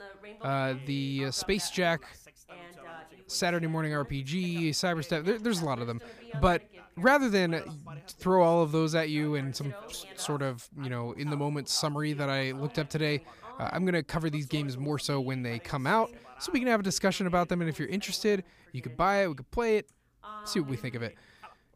uh, the uh, Space Jack, Saturday Morning RPG, Cyber Step—there's there, a lot of them. But rather than throw all of those at you and some sort of, you know, in the moment summary that I looked up today, uh, I'm gonna cover these games more so when they come out, so we can have a discussion about them. And if you're interested, you could buy it, we could play it, see what we think of it.